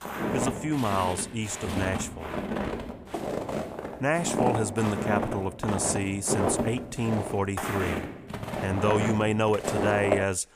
is a few miles east of Nashville. Nashville has been the capital of Tennessee since 1843, and though you may know it today as